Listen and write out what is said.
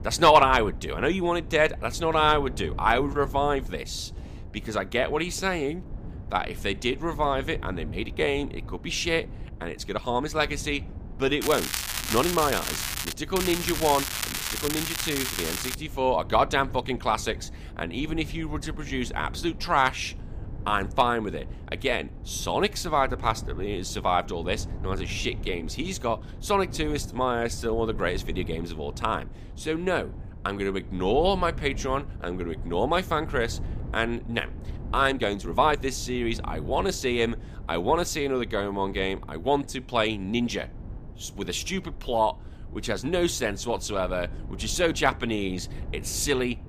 that's not what i would do i know you want it dead that's not what i would do i would revive this because i get what he's saying that if they did revive it and they made a game it could be shit and it's gonna harm his legacy but it won't not in my eyes mystical ninja one and mystical ninja two for the n64 are goddamn fucking classics and even if you were to produce absolute trash I'm fine with it. Again, Sonic survived the past, that he has survived all this. No matter the shit games he's got, Sonic 2 is my, still one of the greatest video games of all time. So, no, I'm going to ignore my Patreon. I'm going to ignore my fan Chris. And, no, I'm going to revive this series. I want to see him. I want to see another Goemon game. I want to play Ninja with a stupid plot, which has no sense whatsoever, which is so Japanese, it's silly.